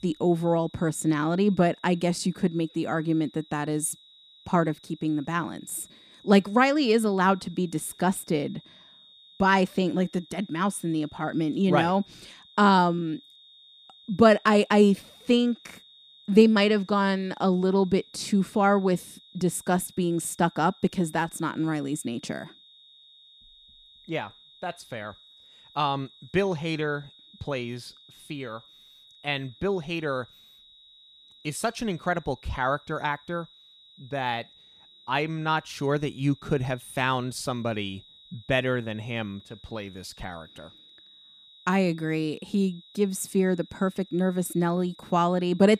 the overall personality. But I guess you could make the argument that that is part of keeping the balance. Like Riley is allowed to be disgusted by things like the dead mouse in the apartment, you right. know, Um but I I think they might have gone a little bit too far with disgust being stuck up because that's not in Riley's nature. Yeah, that's fair. Um Bill Hader plays fear, and Bill Hader is such an incredible character actor that. I'm not sure that you could have found somebody better than him to play this character. I agree. He gives fear the perfect nervous Nelly quality. But